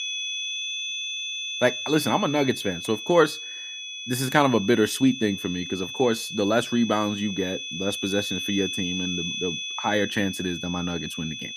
Like, listen, I'm a Nuggets fan. So, of course. This is kind of a bittersweet thing for me because, of course, the less rebounds you get, less possessions for your team, and the, the higher chance it is that my Nuggets win the